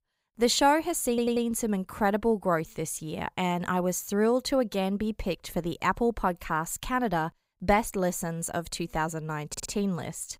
The show has seen some incredible growth this year, and I was thrilled to again be picked for the Apple Podcasts Canada. Best listens of 2019 list.